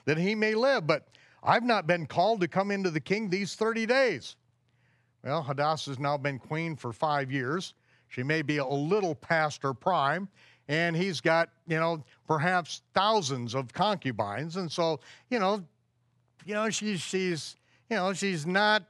that he may live. But i've not been called to come into the king these thirty days well hadassah's now been queen for five years she may be a little past her prime and he's got you know perhaps thousands of concubines and so you know you know she, she's you know she's not